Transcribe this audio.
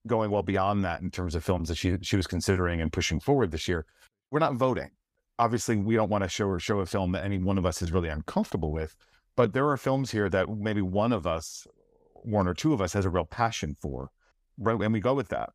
going well beyond that in terms of films that she she was considering and pushing forward this year. We're not voting. Obviously we don't want to show or show a film that any one of us is really uncomfortable with, but there are films here that maybe one of us, one or two of us, has a real passion for, right? And we go with that.